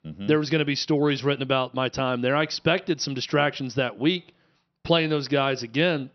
There was going to be stories written about my time there. I expected some distractions that week playing those guys again.